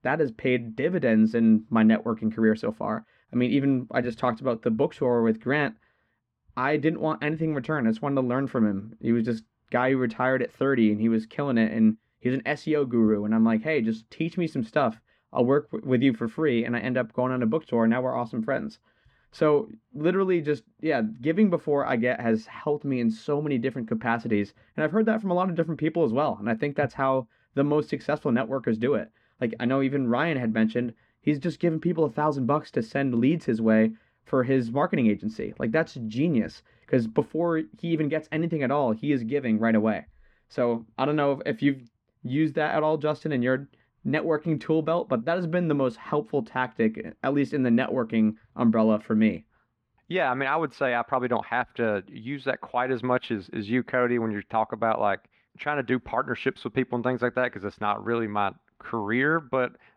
that has paid dividends in my networking career so far i mean even i just talked about the bookstore with grant i didn't want anything in return i just wanted to learn from him he was just a guy who retired at 30 and he was killing it and He's an SEO guru. And I'm like, hey, just teach me some stuff. I'll work w- with you for free. And I end up going on a book tour. And now we're awesome friends. So, literally, just yeah, giving before I get has helped me in so many different capacities. And I've heard that from a lot of different people as well. And I think that's how the most successful networkers do it. Like, I know even Ryan had mentioned he's just given people a thousand bucks to send leads his way for his marketing agency. Like, that's genius. Because before he even gets anything at all, he is giving right away. So, I don't know if you've use that at all, Justin, in your networking tool belt. But that has been the most helpful tactic, at least in the networking umbrella for me. Yeah, I mean, I would say I probably don't have to use that quite as much as, as you, Cody, when you talk about like trying to do partnerships with people and things like that, because it's not really my career, but